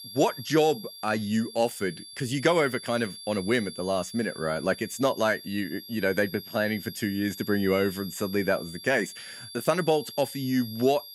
what job are you offered because you go over kind of on a whim at the last minute right like it's not like you you know they've been planning for two years to bring you over and suddenly that was the case the thunderbolts offer you what